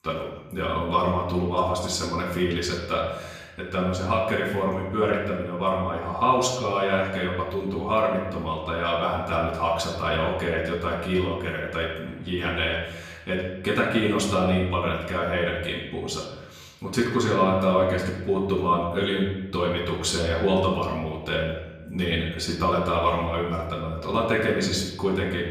Ja on varmaan tullut vahvasti semmoinen fiilis, että, että tämmöisen hakkerifoorumin pyörittäminen on varmaan ihan hauskaa ja ehkä jopa tuntuu harmittomalta ja vähän tää nyt haksata ja okei, että jotain kiilogereita jne. Että ketä kiinnostaa niin paljon, että käy heidän kimppuunsa. Mutta sitten kun siellä aletaan oikeasti puuttumaan öljyn toimitukseen ja huoltovarmuuteen, niin sitten aletaan varmaan ymmärtämään, että ollaan tekemisissä kuitenkin